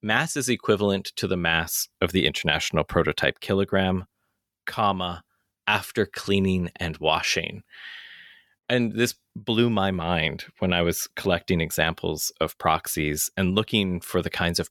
mass is equivalent to the mass of the international prototype kilogram, comma, after cleaning and washing and this blew my mind when i was collecting examples of proxies and looking for the kinds of